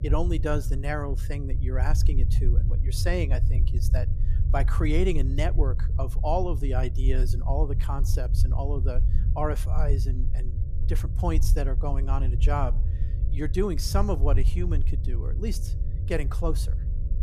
it only does the narrow thing that you're asking it to. And what you're saying, I think, is that by creating a network of all of the ideas and all of the concepts and all of the RFIs and, and different points that are going on in a job, you're doing some of what a human could do, or at least getting closer.